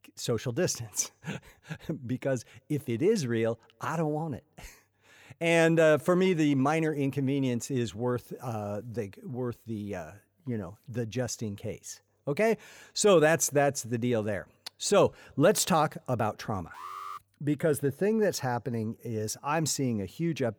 social distance because if it is real, I don't want it. And uh, for me, the minor inconvenience is worth uh, the worth the uh, you know the just in case. Okay, so that's that's the deal there. So let's talk about trauma, because the thing that's happening is I'm seeing a huge